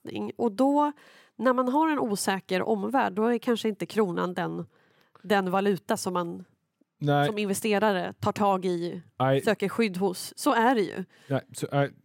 och då när man har en osäker omvärld då är kanske inte kronan den, den valuta som man Nej. Som investerare tar tag i, i, söker skydd hos. Så är det ju.